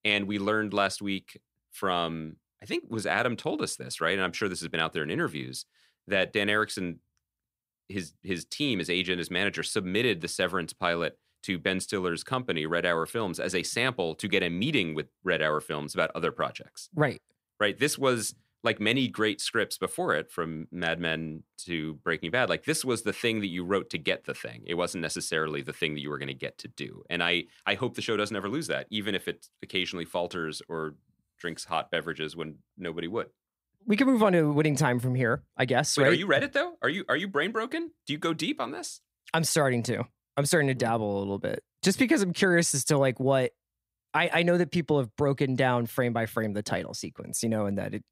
and we learned last week from i think it was adam told us this right and i'm sure this has been out there in interviews that dan erickson his his team his agent his manager submitted the severance pilot to ben stiller's company red hour films as a sample to get a meeting with red hour films about other projects right right this was like many great scripts before it from mad men to breaking bad like this was the thing that you wrote to get the thing it wasn't necessarily the thing that you were going to get to do and i i hope the show doesn't ever lose that even if it occasionally falters or drinks hot beverages when nobody would we can move on to winning time from here i guess Wait, right? are you read it though are you are you brain broken do you go deep on this i'm starting to i'm starting to dabble a little bit just because i'm curious as to like what I know that people have broken down frame by frame the title sequence, you know, and that it,